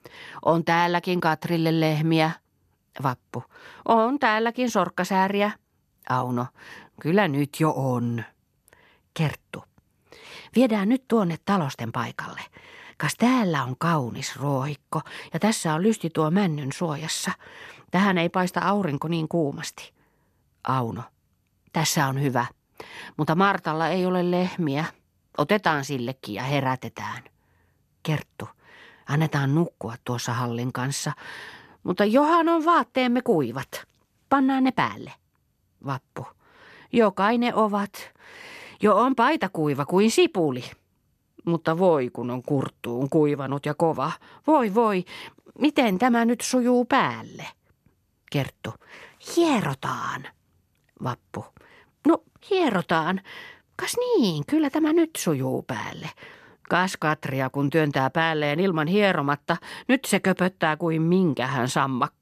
On täälläkin Katrille lehmiä. Vappu. On täälläkin sorkkasääriä. Auno. Kyllä nyt jo on. Kerttu. Viedään nyt tuonne talosten paikalle. Kas täällä on kaunis roohikko ja tässä on lysti tuo männyn suojassa. Tähän ei paista aurinko niin kuumasti. Auno, tässä on hyvä, mutta Martalla ei ole lehmiä. Otetaan sillekin ja herätetään. Kerttu, annetaan nukkua tuossa hallin kanssa. Mutta Johan on vaatteemme kuivat. Pannaan ne päälle. Vappu, jokainen ovat... Jo on paita kuiva kuin sipuli. Mutta voi, kun on kurttuun kuivanut ja kova. Voi, voi, miten tämä nyt sujuu päälle? Kerttu. Hierotaan. Vappu. No, hierotaan. Kas niin, kyllä tämä nyt sujuu päälle. Kas Katria, kun työntää päälleen ilman hieromatta, nyt se köpöttää kuin minkähän